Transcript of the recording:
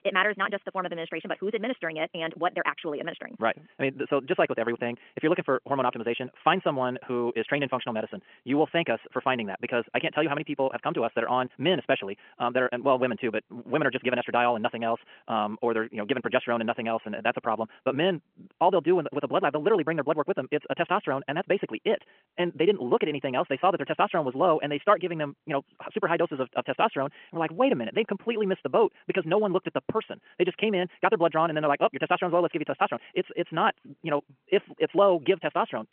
it matters not just the form of administration, but who's administering it and what they're actually administering. Right. I mean, so just like with everything, if you're looking for hormone optimization, find someone who is trained in functional medicine. You will thank us for finding that because I can't tell you how many people have come to us that are on men, especially. Um, that are and well, women too, but women are just given estradiol and nothing else, um, or they're you know given progesterone and nothing else, and that's a problem. But men, all they'll do when the, with a blood lab, they'll literally bring their blood work with them. It's a testosterone, and that's basically it. And they didn't look at anything else. They saw that their testosterone was low, and they start giving them you know super high doses of, of testosterone and we're like wait a minute they've completely missed the boat because no one looked at the person they just came in got their blood drawn and then they're like oh your testosterone's low let's give you testosterone it's it's not you know if it's low give testosterone